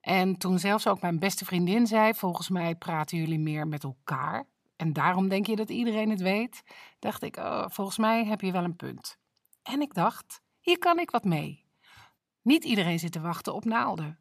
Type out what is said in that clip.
En toen zelfs ook mijn beste vriendin zei, volgens mij praten jullie meer met elkaar en daarom denk je dat iedereen het weet, dacht ik, oh, volgens mij heb je wel een punt. En ik dacht, hier kan ik wat mee. Niet iedereen zit te wachten op naalden.